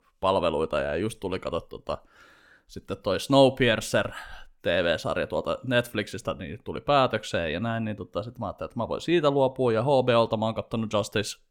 palveluita ja just tuli tota, sitten toi Snowpiercer- TV-sarja tuolta Netflixista, niin tuli päätökseen ja näin, niin tota sitten mä ajattelin, että mä voin siitä luopua, ja HBOlta mä oon Justice